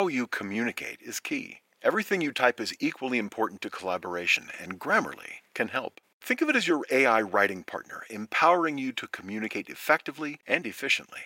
you communicate is key. Everything you type is equally important to collaboration, and Grammarly can help. Think of it as your AI writing partner, empowering you to communicate effectively and efficiently